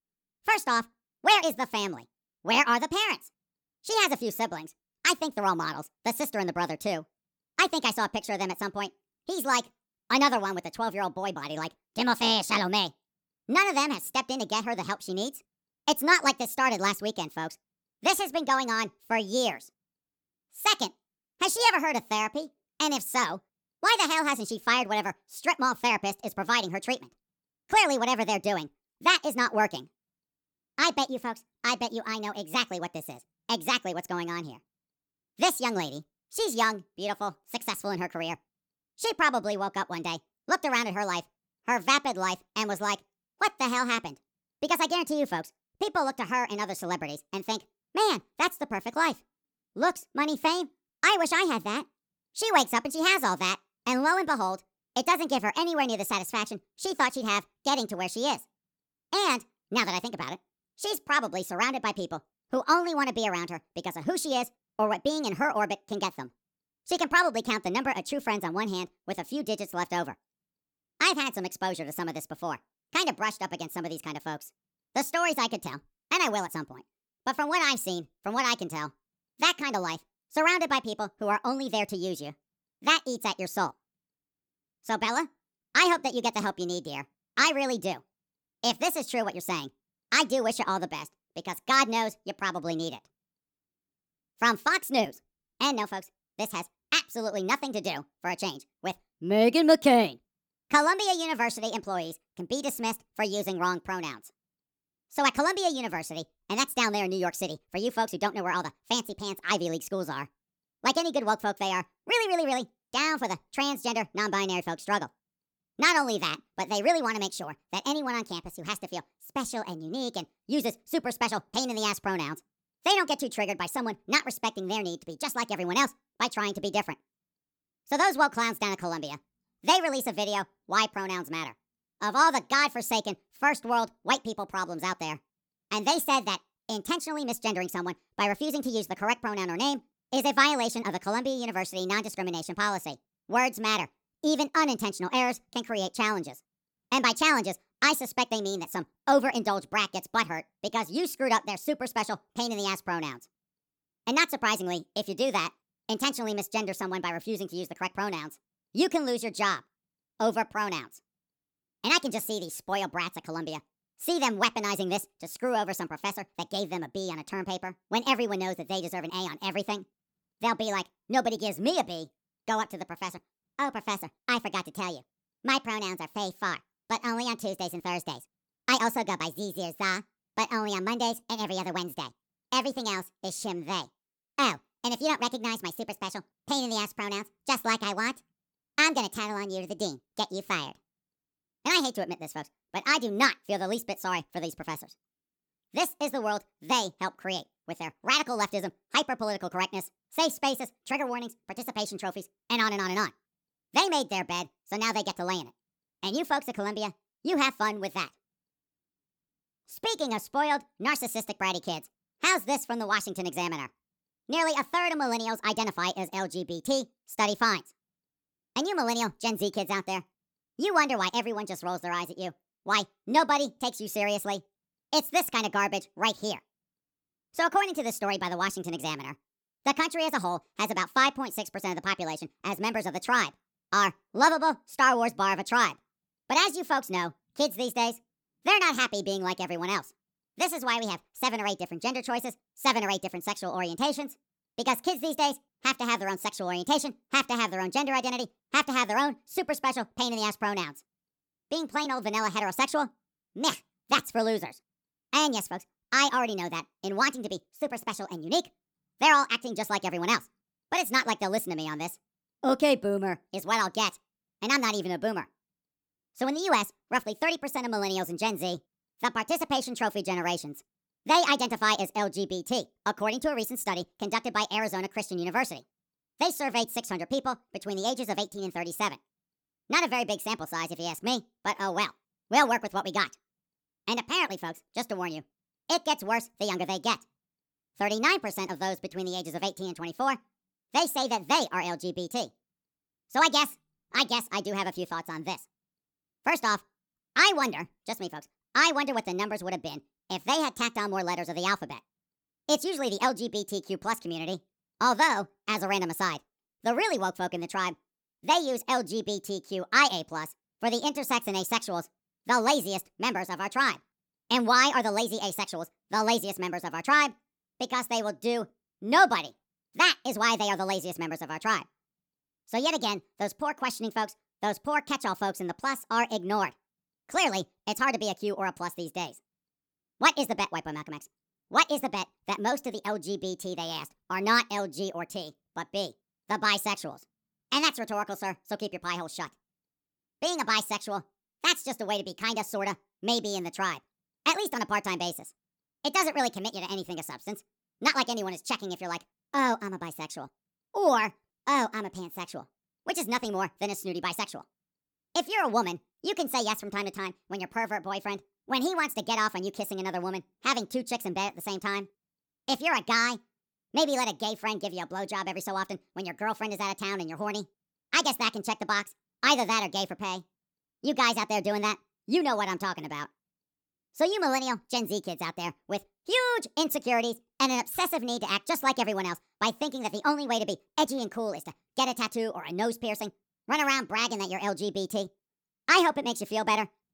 First off, where is the family? Where are the parents? She has a few siblings. I think they're all models—the sister and the brother too. I think I saw a picture of them at some point. He's like another one with a twelve-year-old boy body, like Timothée Chalamet. None of them has stepped in to get her the help she needs. It's not like this started last weekend, folks. This has been going on for years. Second, has she ever heard of therapy? And if so. Why the hell hasn't she fired whatever strip mall therapist is providing her treatment? Clearly, whatever they're doing, that is not working. I bet you, folks, I bet you I know exactly what this is, exactly what's going on here. This young lady, she's young, beautiful, successful in her career. She probably woke up one day, looked around at her life, her vapid life, and was like, what the hell happened? Because I guarantee you, folks, people look to her and other celebrities and think, man, that's the perfect life. Looks, money, fame, I wish I had that. She wakes up and she has all that, and lo and behold, it doesn't give her anywhere near the satisfaction she thought she'd have getting to where she is. And, now that I think about it, she's probably surrounded by people. Who only want to be around her because of who she is or what being in her orbit can get them. She can probably count the number of true friends on one hand with a few digits left over. I've had some exposure to some of this before, kind of brushed up against some of these kind of folks. The stories I could tell, and I will at some point, but from what I've seen, from what I can tell, that kind of life surrounded by people who are only there to use you that eats at your soul so bella i hope that you get the help you need dear i really do if this is true what you're saying i do wish you all the best because god knows you probably need it. from fox news and no folks this has absolutely nothing to do for a change with. Megan McCain. Columbia University employees can be dismissed for using wrong pronouns. So, at Columbia University, and that's down there in New York City for you folks who don't know where all the fancy pants Ivy League schools are, like any good woke folk, they are really, really, really down for the transgender non binary folk struggle. Not only that, but they really want to make sure that anyone on campus who has to feel special and unique and uses super special pain in the ass pronouns they don't get too triggered by someone not respecting their need to be just like everyone else by trying to be different so those woke clowns down at columbia they release a video why pronouns matter of all the godforsaken first world white people problems out there and they said that Intentionally misgendering someone by refusing to use the correct pronoun or name is a violation of the Columbia University non discrimination policy. Words matter. Even unintentional errors can create challenges. And by challenges, I suspect they mean that some overindulged brat gets butt hurt because you screwed up their super special pain in the ass pronouns. And not surprisingly, if you do that, Intentionally misgender someone by refusing to use the correct pronouns, you can lose your job over pronouns. And I can just see these spoiled brats at Columbia, see them weaponizing this to screw over some professor that gave them a B on a term paper when everyone knows that they deserve an A on everything. They'll be like, Nobody gives me a B. Go up to the professor, Oh, professor, I forgot to tell you. My pronouns are fei far, but only on Tuesdays and Thursdays. I also go by zizir za, but only on Mondays and every other Wednesday. Everything else is shim they. Oh, and if you don't recognize my super special pain in the ass pronouns just like I want, I'm going to tattle on you to the dean, get you fired. And I hate to admit this, folks, but I do not feel the least bit sorry for these professors. This is the world they help create with their radical leftism, hyper political correctness, safe spaces, trigger warnings, participation trophies, and on and on and on. They made their bed, so now they get to lay in it. And you folks at Columbia, you have fun with that. Speaking of spoiled, narcissistic bratty kids, how's this from the Washington Examiner? Nearly a third of millennials identify as LGBT study finds and you millennial Gen Z kids out there, you wonder why everyone just rolls their eyes at you. Why nobody takes you seriously? It's this kind of garbage right here, so According to this story by the Washington Examiner, the country as a whole has about five point six percent of the population as members of the tribe are. Lovable Star Wars bar of a tribe. But as you folks know, kids these days, they're not happy being like everyone else. This is why we have seven or eight different gender choices, seven or eight different sexual orientations. Because kids these days have to have their own sexual orientation, have to have their own gender identity, have to have their own super special, pain in the ass pronouns. Being plain old vanilla heterosexual, meh. That's for losers. And yes, folks, I already know that in wanting to be super special and unique, they're all acting just like everyone else. But it's not like they'll listen to me on this. Okay, boomer, is what I'll get. And I'm not even a boomer. So in the US, roughly 30% of millennials and Gen Z, the participation trophy generations, they identify as LGBT. According to a recent study conducted by Arizona Christian University, they surveyed 600 people between the ages of 18 and 37. Not a very big sample size if you ask me, but oh well. We'll work with what we got. And apparently, folks, just to warn you, it gets worse the younger they get. 39% of those between the ages of 18 and 24 they say that they are LGBT. So I guess, I guess I do have a few thoughts on this. First off, I wonder—just me, folks—I wonder what the numbers would have been if they had tacked on more letters of the alphabet. It's usually the LGBTQ+ plus community, although, as a random aside, the really woke folk in the tribe—they use LGBTQIA+ plus for the intersex and asexuals. The laziest members of our tribe. And why are the lazy asexuals the laziest members of our tribe? Because they will do nobody. That is why they are the laziest members of our tribe. So, yet again, those poor questioning folks, those poor catch all folks in the plus are ignored. Clearly, it's hard to be a Q or a plus these days. What is the bet, White Boy Malcolm X? What is the bet that most of the LGBT they asked are not LG or T, but B? The bisexuals. And that's rhetorical, sir, so keep your pie hole shut. Being a bisexual, that's just a way to be kinda, sorta, maybe in the tribe, at least on a part time basis. It doesn't really commit you to anything of substance. Not like anyone is checking if you're like, oh, I'm a bisexual. Or, Oh, I'm a pansexual, which is nothing more than a snooty bisexual. If you're a woman, you can say yes from time to time when your pervert boyfriend when he wants to get off on you kissing another woman, having two chicks in bed at the same time. If you're a guy, maybe let a gay friend give you a blowjob every so often when your girlfriend is out of town and you're horny. I guess that can check the box. Either that or gay for pay. You guys out there doing that, you know what I'm talking about. So, you millennial Gen Z kids out there with huge insecurities and an obsessive need to act just like everyone else by thinking that the only way to be edgy and cool is to get a tattoo or a nose piercing, run around bragging that you're LGBT. I hope it makes you feel better,